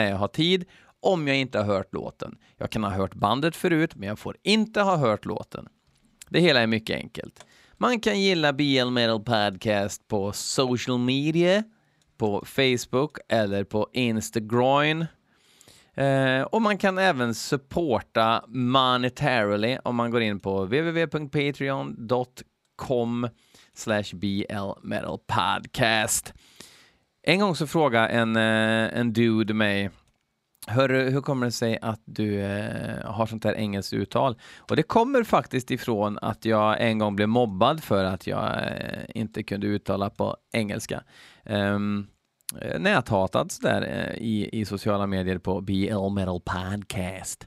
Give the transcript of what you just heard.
jag har tid, om jag inte har hört låten. Jag kan ha hört bandet förut, men jag får inte ha hört låten. Det hela är mycket enkelt. Man kan gilla blmetalpodcast Podcast på social media, på Facebook eller på Instagram. Uh, och man kan även supporta monetarily om man går in på www.patreon.com en gång så frågade en, uh, en dude mig, hur kommer det sig att du uh, har sånt här engelskt uttal? Och det kommer faktiskt ifrån att jag en gång blev mobbad för att jag uh, inte kunde uttala på engelska. Um, Nätatad, sådär i, i sociala medier på BL Metal Podcast.